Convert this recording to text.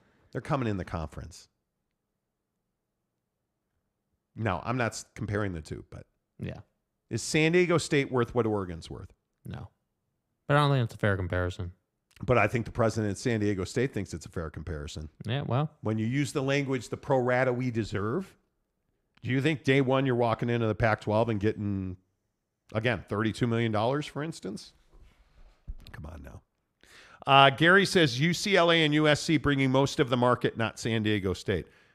they're coming in the conference. No, I'm not comparing the two, but yeah. Is San Diego State worth what Oregon's worth? No. But I don't think it's a fair comparison. But I think the president of San Diego State thinks it's a fair comparison. Yeah, well, when you use the language, the pro rata we deserve, do you think day one you're walking into the Pac 12 and getting, again, $32 million, for instance? Come on now. Uh, Gary says UCLA and USC bringing most of the market, not San Diego State.